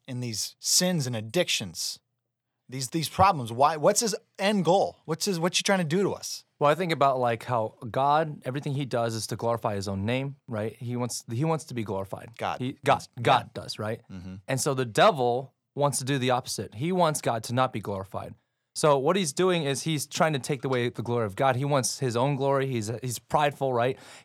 in these sins and addictions these, these problems why what's his end goal what's his, what you trying to do to us? Well I think about like how God everything he does is to glorify his own name right he wants he wants to be glorified God he, God, God, God does right mm-hmm. and so the devil wants to do the opposite he wants God to not be glorified. So, what he's doing is he's trying to take away the, the glory of God. He wants his own glory. He's, he's prideful, right?